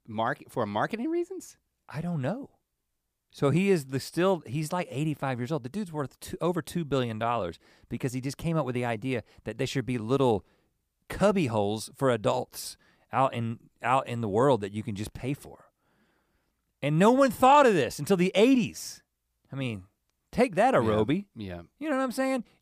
Market for marketing reasons? I don't know. So he is the still he's like 85 years old. The dude's worth two, over 2 billion dollars because he just came up with the idea that they should be little Cubby holes for adults out in out in the world that you can just pay for, and no one thought of this until the eighties. I mean, take that Arobi. Yeah, yeah, you know what I'm saying.